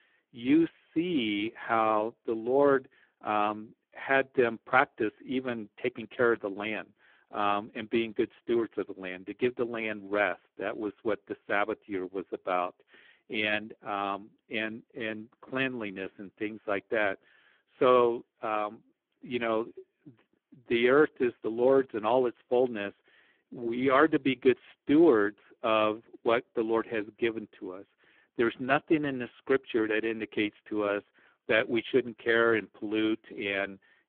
you see how the lord um, had them practice even taking care of the land um, and being good stewards of the land to give the land rest—that was what the Sabbath year was about, and um, and and cleanliness and things like that. So um, you know, th- the earth is the Lord's in all its fullness. We are to be good stewards of what the Lord has given to us. There's nothing in the Scripture that indicates to us that we shouldn't care and pollute and